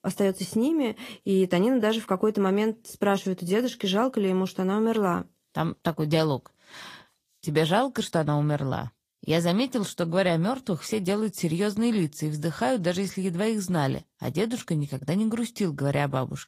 остается с ними. И Танина даже в какой-то момент спрашивает у дедушки, жалко ли ему, что она умерла. Там такой диалог. Тебе жалко, что она умерла? Я заметил, что, говоря о мертвых, все делают серьезные лица и вздыхают, даже если едва их знали. А дедушка никогда не грустил, говоря о